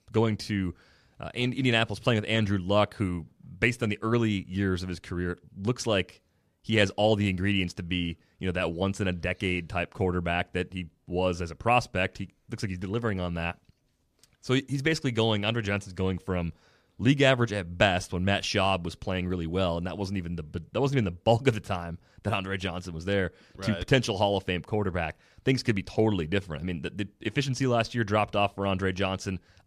going to uh, in Indianapolis, playing with Andrew Luck, who, based on the early years of his career, looks like. He has all the ingredients to be, you know, that once in a decade type quarterback that he was as a prospect. He looks like he's delivering on that. So he's basically going. Andre Johnson's going from league average at best when Matt Schaub was playing really well, and that wasn't even the that wasn't even the bulk of the time that Andre Johnson was there. Right. To potential Hall of Fame quarterback, things could be totally different. I mean, the, the efficiency last year dropped off for Andre Johnson.